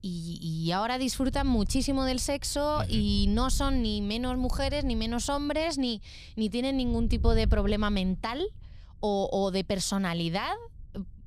y, y ahora disfrutan muchísimo del sexo Ajá. y no son ni menos mujeres ni menos hombres ni, ni tienen ningún tipo de problema mental o, o de personalidad